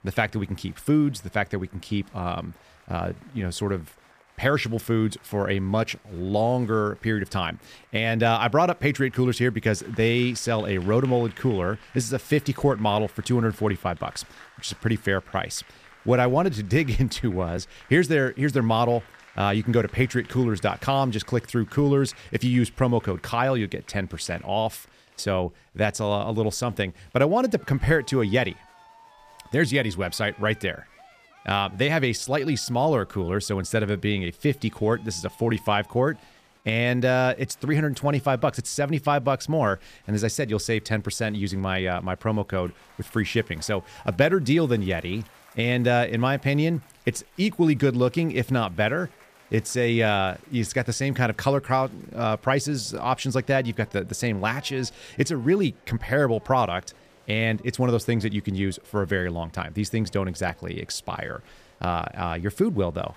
The fact that we can keep foods, the fact that we can keep, um, uh, you know, sort of perishable foods for a much longer period of time. And uh, I brought up Patriot Coolers here because they sell a rotomolded cooler. This is a 50 quart model for 245 bucks, which is a pretty fair price. What I wanted to dig into was here's their here's their model. Uh, you can go to patriotcoolers.com, just click through coolers. If you use promo code Kyle, you'll get 10% off. So that's a, a little something. But I wanted to compare it to a Yeti. There's Yeti's website right there. Uh, they have a slightly smaller cooler. So instead of it being a 50 quart, this is a 45 quart. And uh, it's 325 bucks. It's 75 bucks more. And as I said, you'll save 10% using my uh, my promo code with free shipping. So a better deal than Yeti. And uh, in my opinion, it's equally good looking, if not better. It's a, uh, It's got the same kind of color crowd uh, prices, options like that. You've got the, the same latches. It's a really comparable product. And it's one of those things that you can use for a very long time. These things don't exactly expire. Uh, uh, your food will, though,